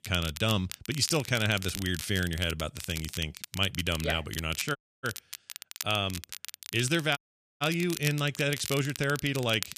kind of dumb but you still kind of have this weird fear in your head about the thing you think might be dumb yeah. now but you're not sure um is there value in like that exposure therapy to like